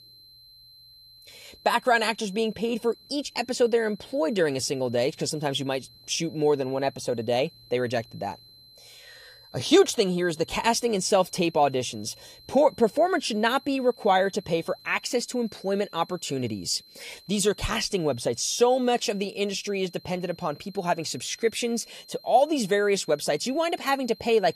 Background actors being paid for each episode they're employed during a single day, because sometimes you might shoot more than one episode a day. They rejected that. A huge thing here is the casting and self tape auditions. Performers should not be required to pay for access to employment opportunities. These are casting websites. So much of the industry is dependent upon people having subscriptions to all these various websites. You wind up having to pay